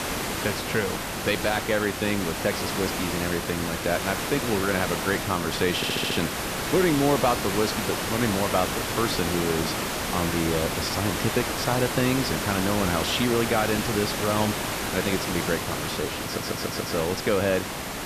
That's true. They back everything with Texas whiskeys and everything like that. And I think we're going to have a great conversation, learning more about the whiskey, but learning more about the person who is on the uh, the scientific side of things and kind of knowing how she really got into this realm. And I think it's going to be a great conversation. So let's go ahead